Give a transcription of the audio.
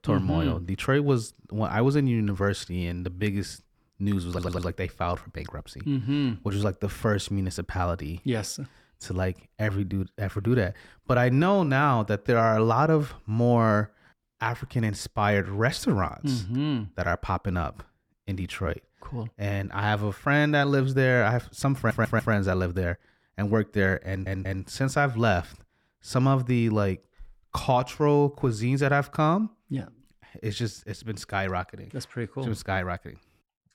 turmoil mm-hmm. detroit was when i was in university and the biggest news was like they filed for bankruptcy mm-hmm. which was like the first municipality yes. to like every do ever do that but i know now that there are a lot of more african inspired restaurants mm-hmm. that are popping up in detroit cool and i have a friend that lives there i have some friends that live there and work there and since i've left some of the like cultural cuisines that i've come yeah it's just it's been skyrocketing that's pretty cool it's been skyrocketing